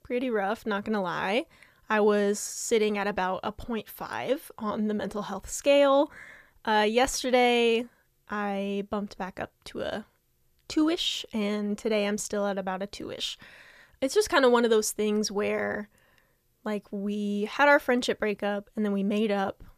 pretty rough not gonna lie i was sitting at about a 0.5 on the mental health scale uh, yesterday i bumped back up to a 2-ish and today i'm still at about a 2-ish it's just kind of one of those things where like we had our friendship breakup and then we made up